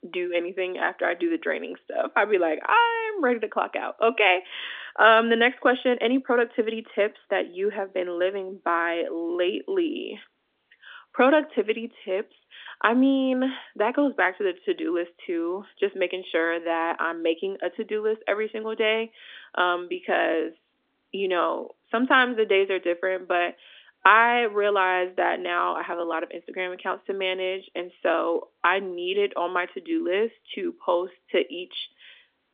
do anything after I do the draining stuff. I'd be like, I ready to clock out. Okay. Um the next question, any productivity tips that you have been living by lately? Productivity tips? I mean, that goes back to the to-do list too, just making sure that I'm making a to-do list every single day um because you know, sometimes the days are different, but I realized that now I have a lot of Instagram accounts to manage and so I needed on my to-do list to post to each